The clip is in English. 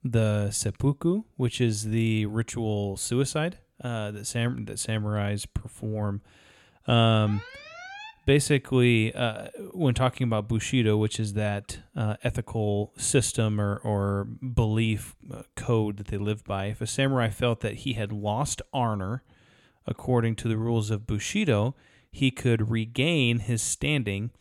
the Seppuku, which is the ritual suicide uh, that sam- that samurais perform. Um, basically, uh, when talking about Bushido, which is that uh, ethical system or, or belief code that they live by, if a samurai felt that he had lost honor, According to the rules of Bushido, he could regain his standing